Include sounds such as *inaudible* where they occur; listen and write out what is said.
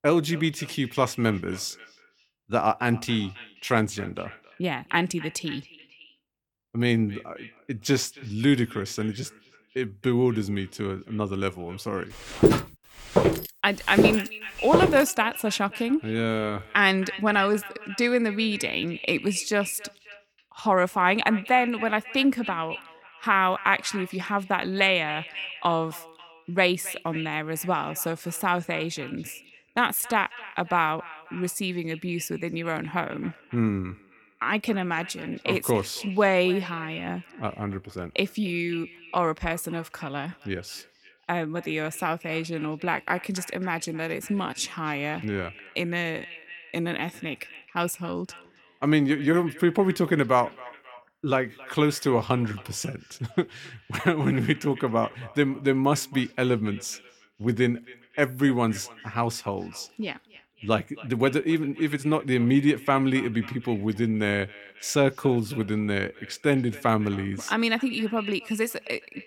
lgbtq plus members that are anti-transgender yeah anti the t i mean it's just ludicrous and it just it bewilders me to a, another level i'm sorry i i mean all of those stats are shocking. Yeah. And when I was doing the reading, it was just horrifying. And then when I think about how, actually, if you have that layer of race on there as well, so for South Asians, that stat about receiving abuse within your own home, mm. I can imagine of it's course. way higher. Uh, 100%. If you are a person of color. Yes. Um, whether you're South Asian or Black, I can just imagine that it's much higher. Yeah. In a in an ethnic household, I mean, you're, you're probably talking about like close to hundred *laughs* percent. When we talk about there, there must be elements within everyone's households. Yeah. Like the whether even if it's not the immediate family, it'd be people within their. Circles within their extended families. I mean, I think you could probably because it's it,